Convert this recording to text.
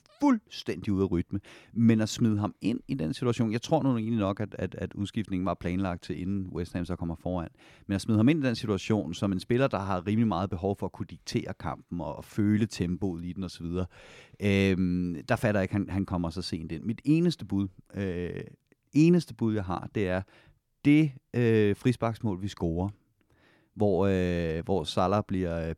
fuldstændig ude af rytme. Men at smide ham ind i den situation, jeg tror nu egentlig nok, at, at, at udskiftningen var planlagt til inden West Ham så kommer foran. Men at smide ham ind i den situation, som en spiller, der har rimelig meget behov for at kunne diktere kampen og føle tempoet i den osv., øh, der fatter jeg ikke, at han kommer så sent ind. Mit eneste bud, øh, eneste bud, jeg har, det er det øh, frisbaksmål vi scorer. Hvor, øh, hvor Salah bliver